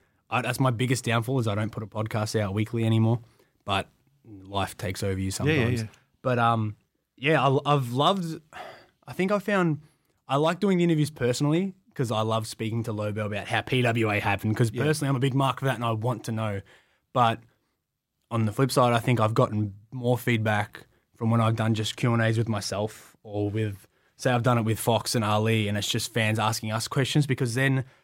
I, that's my biggest downfall is I don't put a podcast out weekly anymore. But life takes over you sometimes. Yeah, yeah, yeah. But um, yeah, I, I've loved. I think I found. I like doing the interviews personally because i love speaking to lobel about how pwa happened because personally yeah. i'm a big mark for that and i want to know but on the flip side i think i've gotten more feedback from when i've done just q&as with myself or with say i've done it with fox and ali and it's just fans asking us questions because then